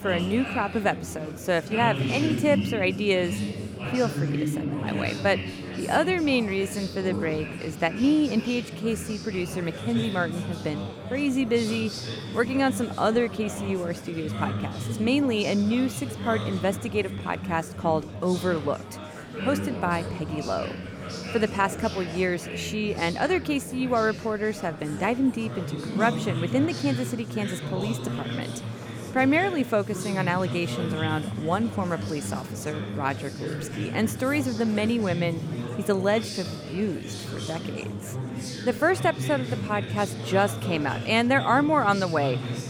a new crop of episodes. So if you have any tips or ideas, feel free to send them my way. But the other main reason for the break is that me and PHKC producer Mackenzie Martin have been Crazy busy working on some other KCUR Studios podcasts, mainly a new six part investigative podcast called Overlooked, hosted by Peggy Lowe. For the past couple years, she and other KCUR reporters have been diving deep into corruption within the Kansas City, Kansas Police Department, primarily focusing on allegations around one former police officer, Roger Golubsky, and stories of the many women he's alleged to have abused for decades. The first episode of the podcast just came out, and there are more on the way.